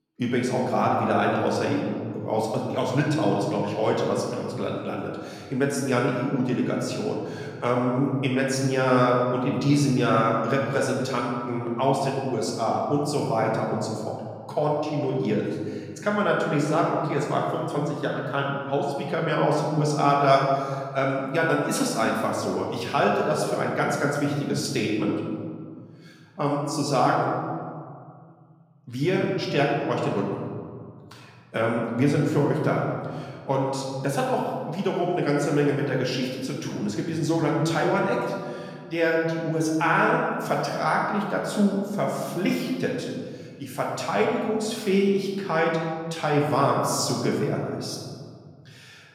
Übrigens auch gerade wieder eine aus der EU, aus, aus, aus Litauen ist, glaube ich, heute, was wieder was landet. Im letzten Jahr eine EU-Delegation. Ähm, Im letzten Jahr und in diesem Jahr Repräsentanten aus den USA und so weiter und so fort kontinuierlich. Jetzt kann man natürlich sagen, okay, es war 25 Jahre kein House Speaker mehr aus den USA da. Ähm, ja, dann ist es einfach so. Ich halte das für ein ganz, ganz wichtiges Statement, ähm, zu sagen, wir stärken euch den Rücken. Ähm, wir sind für euch da. Und das hat auch wiederum eine ganze Menge mit der Geschichte zu tun. Es gibt diesen sogenannten Taiwan Act, der die USA vertraglich dazu verpflichtet, die Verteidigungsfähigkeit Taiwans zu gewährleisten.